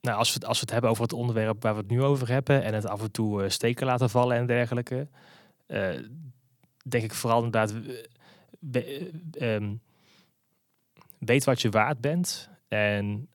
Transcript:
nou als, we, als we het hebben over het onderwerp waar we het nu over hebben en het af en toe uh, steken laten vallen en dergelijke, uh, denk ik vooral inderdaad, be, uh, um, weet wat je waard bent. En